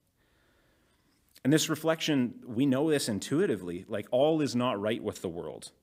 And this reflection, we know this intuitively like, all is not right with the world.